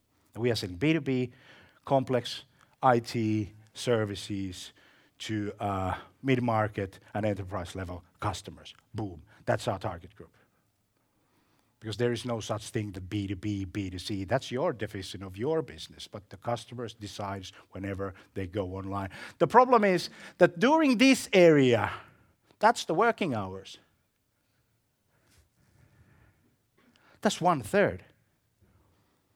we are saying b2b complex i.t services to uh, mid-market and enterprise level customers boom that's our target group because there is no such thing as B2B, B2C. That's your division of your business. But the customers decide whenever they go online. The problem is that during this area, that's the working hours. That's one-third.